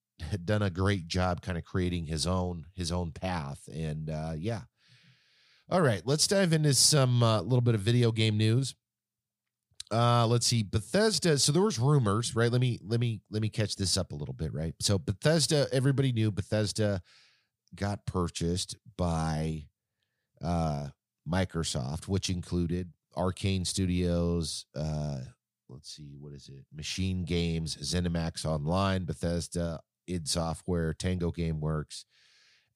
done a great job, kind of creating his own his own path. And uh, yeah, all right. Let's dive into some a uh, little bit of video game news. Uh let's see Bethesda so there was rumors right let me let me let me catch this up a little bit right so Bethesda everybody knew Bethesda got purchased by uh Microsoft which included Arcane Studios uh let's see what is it Machine Games Zenimax Online Bethesda id software Tango Gameworks